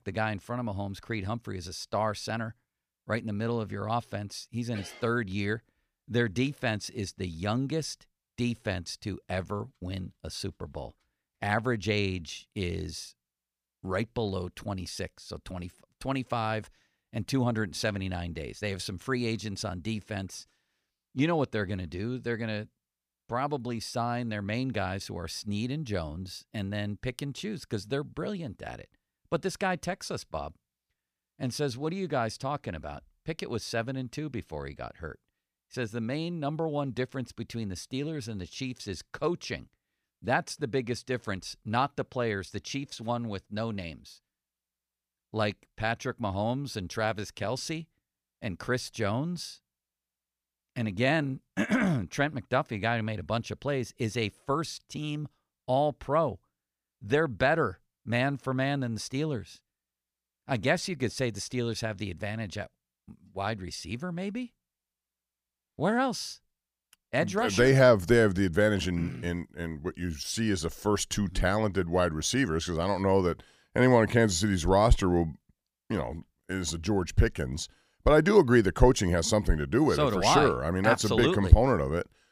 the guy in front of Mahomes, Creed Humphrey, is a star center right in the middle of your offense he's in his third year their defense is the youngest defense to ever win a super bowl average age is right below 26 so 20, 25 and 279 days they have some free agents on defense you know what they're gonna do they're gonna probably sign their main guys who are snead and jones and then pick and choose because they're brilliant at it but this guy texts us bob and says, "What are you guys talking about? Pickett was seven and two before he got hurt." He says, "The main number one difference between the Steelers and the Chiefs is coaching. That's the biggest difference, not the players. The Chiefs won with no names, like Patrick Mahomes and Travis Kelsey and Chris Jones. And again, Trent McDuffie, guy who made a bunch of plays, is a first-team All-Pro. They're better man for man than the Steelers." i guess you could say the steelers have the advantage at wide receiver maybe where else Edge rush they have, they have the advantage in, mm-hmm. in, in what you see is the first two talented wide receivers because i don't know that anyone in kansas city's roster will you know is a george pickens but i do agree that coaching has something to do with so it do for I. sure i mean that's Absolutely. a big component of it